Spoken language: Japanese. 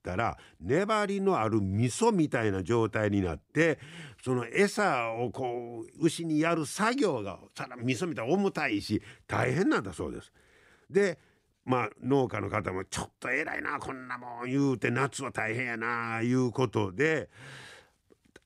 たら粘りのある味噌みたいな状態になって、その餌をこう牛にやる作業がさらに味噌みたい。重たいし大変なんだそうですで。まあ、農家の方もちょっと偉いなこんなもん言うて夏は大変やなあいうことで